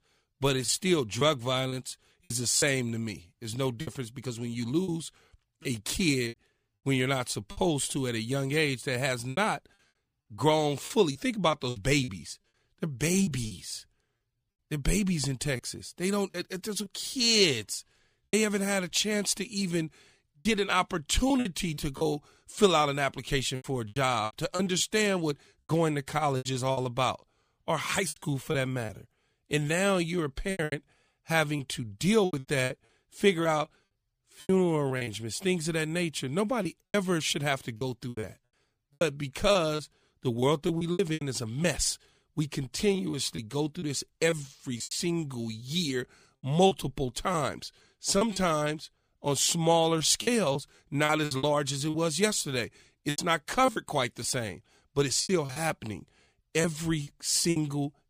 but it's still drug violence is the same to me. There's no difference because when you lose a kid when you're not supposed to at a young age that has not grown fully. Think about those babies. They're babies. They're babies in Texas. They don't, those are kids. They haven't had a chance to even get an opportunity to go fill out an application for a job, to understand what going to college is all about. Or high school for that matter. And now you're a parent having to deal with that, figure out funeral arrangements, things of that nature. Nobody ever should have to go through that. But because the world that we live in is a mess, we continuously go through this every single year, multiple times. Sometimes on smaller scales, not as large as it was yesterday. It's not covered quite the same, but it's still happening. Every single